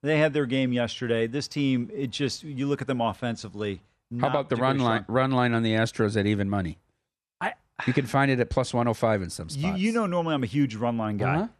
They had their game yesterday. This team, it just you look at them offensively. How about the run line? Strong. Run line on the Astros at even money. You can find it at plus 105 in some spots. You, you know normally I'm a huge run line guy.